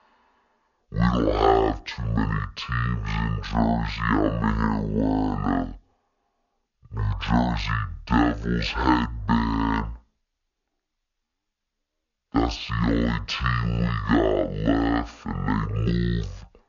We don't have too many teams in Jersey. I'm in here wearing a New Jersey Devils headband." That's the only team we got left and they moved